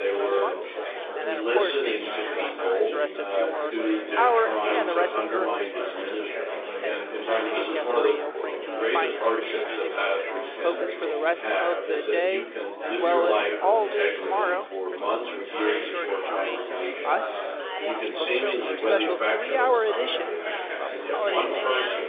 but and then, of course, stay tuned for more Pocus the rest of your hour and the rest of your Christmas ease as Polish Newcastle Radio brings you the finest Christmas music. Pocus for the rest of the day as well as all day tomorrow, Christmas. And be sure to join us in the Guwumpki Poker Show for a special three-hour edition of Holiday Mayhem